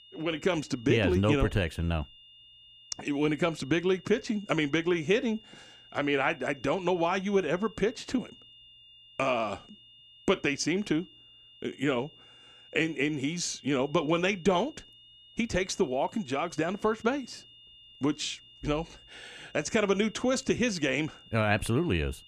When it comes to big, he league, has no you protection. Know, no. When it comes to big league pitching, I mean big league hitting, I mean I, I don't know why you would ever pitch to him, uh, but they seem to, you know, and and he's you know, but when they don't, he takes the walk and jogs down to first base, which. You know, that's kind of a new twist to his game. Uh, absolutely is.